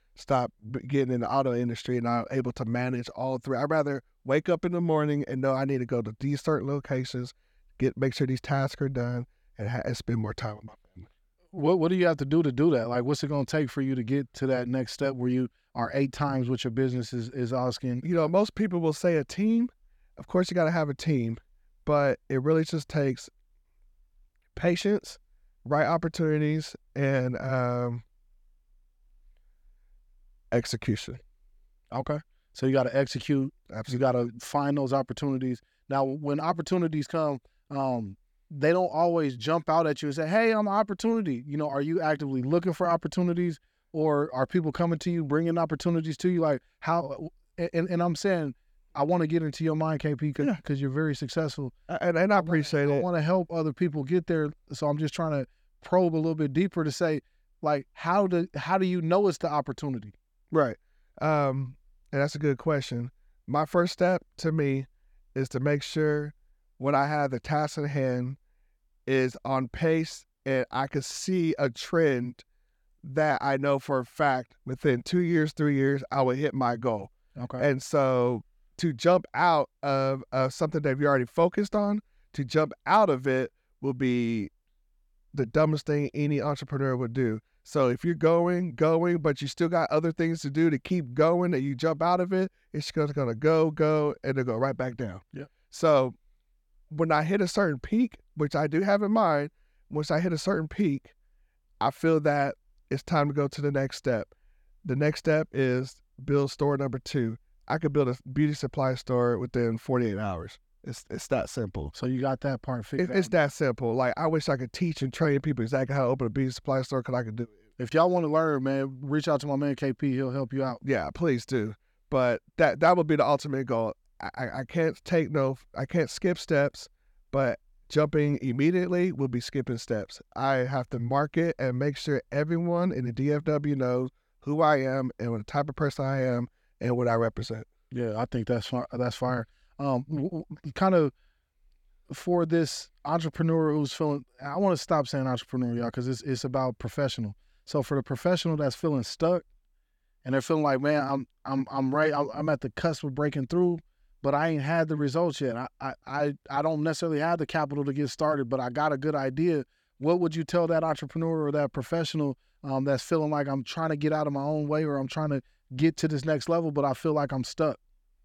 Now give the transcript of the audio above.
stop getting in the auto industry and I'm able to manage all three. I'd rather wake up in the morning and know I need to go to these certain locations, get make sure these tasks are done, and spend more time with my family. What, what do you have to do to do that? Like, what's it going to take for you to get to that next step where you are eight times what your business is, is asking? You know, most people will say a team. Of course, you got to have a team, but it really just takes patience, right opportunities, and um, execution. Okay. So you got to execute. You got to find those opportunities. Now, when opportunities come, um, they don't always jump out at you and say, Hey, I'm an opportunity. You know, are you actively looking for opportunities or are people coming to you, bringing opportunities to you? Like, how? and, And I'm saying, I want to get into your mind, KP, because c- yeah. you're very successful, I- and I appreciate I- it. I want to help other people get there, so I'm just trying to probe a little bit deeper to say, like, how do how do you know it's the opportunity? Right, um, and that's a good question. My first step to me is to make sure when I have the task at hand is on pace, and I can see a trend that I know for a fact within two years, three years, I will hit my goal. Okay, and so. To jump out of, of something that you already focused on, to jump out of it will be the dumbest thing any entrepreneur would do. So if you're going, going, but you still got other things to do to keep going, and you jump out of it, it's just gonna go, go, and it'll go right back down. Yeah. So when I hit a certain peak, which I do have in mind, once I hit a certain peak, I feel that it's time to go to the next step. The next step is build store number two. I could build a beauty supply store within 48 hours. It's it's that simple. So you got that part figured it's that simple. Like I wish I could teach and train people exactly how to open a beauty supply store because I could do it. If y'all want to learn, man, reach out to my man KP, he'll help you out. Yeah, please do. But that, that would be the ultimate goal. I, I can't take no I can't skip steps, but jumping immediately will be skipping steps. I have to market and make sure everyone in the DFW knows who I am and what the type of person I am. And what I represent? Yeah, I think that's far, that's fire. Um, w- w- kind of for this entrepreneur who's feeling—I want to stop saying entrepreneur, y'all, because it's—it's about professional. So for the professional that's feeling stuck, and they're feeling like, man, I'm I'm I'm right. I'm at the cusp of breaking through, but I ain't had the results yet. I, I I I don't necessarily have the capital to get started, but I got a good idea. What would you tell that entrepreneur or that professional? Um, that's feeling like I'm trying to get out of my own way or I'm trying to. Get to this next level, but I feel like I'm stuck.